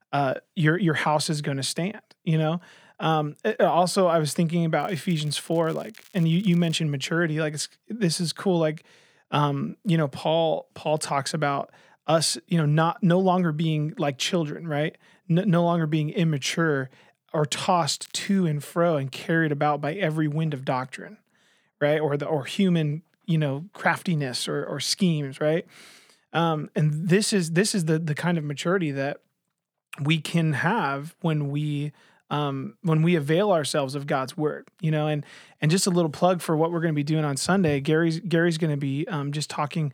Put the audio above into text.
uh, your, your house is going to stand, you know? Um, also I was thinking about Ephesians four, like, and you, you mentioned maturity, like it's, this is cool. Like, um, you know, Paul, Paul talks about us, you know, not, no longer being like children, right. No, no longer being immature or tossed to and fro and carried about by every wind of doctrine. Right or the or human you know craftiness or, or schemes right, um and this is this is the the kind of maturity that we can have when we um when we avail ourselves of God's word you know and and just a little plug for what we're gonna be doing on Sunday Gary's Gary's gonna be um, just talking